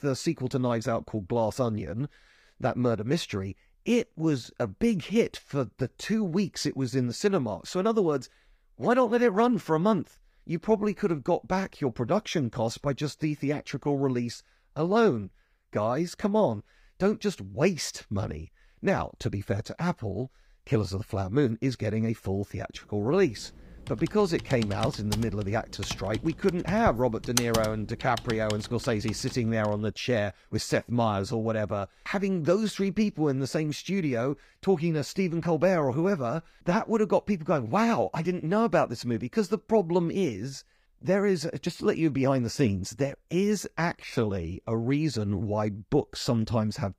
the sequel to Knives Out called Glass Onion, that murder mystery. It was a big hit for the two weeks it was in the cinema. So, in other words, why not let it run for a month? You probably could have got back your production costs by just the theatrical release alone, guys. Come on. Don't just waste money. Now, to be fair to Apple, Killers of the Flower Moon is getting a full theatrical release. But because it came out in the middle of the actor's strike, we couldn't have Robert De Niro and DiCaprio and Scorsese sitting there on the chair with Seth Meyers or whatever. Having those three people in the same studio talking to Stephen Colbert or whoever, that would have got people going, wow, I didn't know about this movie, because the problem is there is just to let you behind the scenes there is actually a reason why books sometimes have